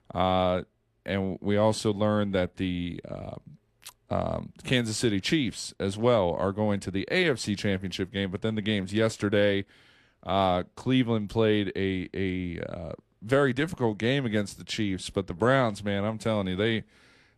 uh, and we also learned that the uh, um, Kansas City Chiefs as well are going to the AFC Championship game but then the game's yesterday uh Cleveland played a a uh, very difficult game against the Chiefs but the Browns man I'm telling you they